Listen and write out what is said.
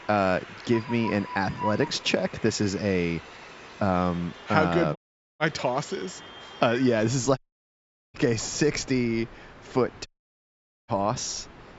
uh, give me an athletics check. This is a. Um, How uh, good my toss is? Uh, yeah, this is like a 60 foot toss